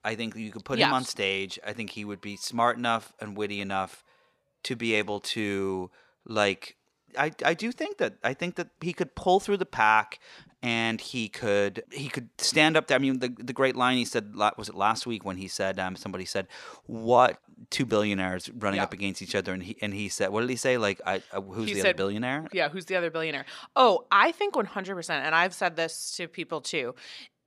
I think you could put him on stage. I think he would be smart enough and witty enough to be able to like. I I do think that I think that he could pull through the pack. And he could he could stand up there. I mean, the the great line he said was it last week when he said um, somebody said, "What two billionaires running yeah. up against each other?" And he and he said, "What did he say?" Like, I, uh, who's he the said, other billionaire?" Yeah, who's the other billionaire? Oh, I think one hundred percent. And I've said this to people too.